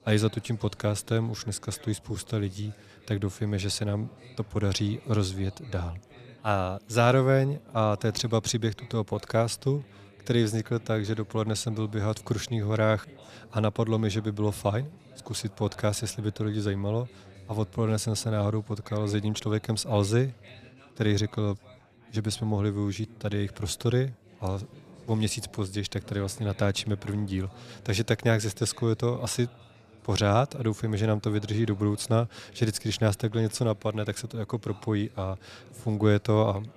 A i za to tím podcastem už dneska stojí spousta lidí, tak doufujeme, že se nám to podaří rozvíjet dál. A zároveň, a to je třeba příběh tohoto podcastu, který vznikl tak, že dopoledne jsem byl běhat v Krušních horách a napadlo mi, že by bylo fajn zkusit podcast, jestli by to lidi zajímalo. A odpoledne jsem se náhodou potkal s jedním člověkem z Alzy, který řekl, že bychom mohli využít tady jejich prostory a o měsíc později, tak tady vlastně natáčíme první díl. Takže tak nějak ze stezku je to asi pořád a doufujeme, že nám to vydrží do budoucna, že vždycky, když nás takhle něco napadne, tak se to jako propojí a funguje to a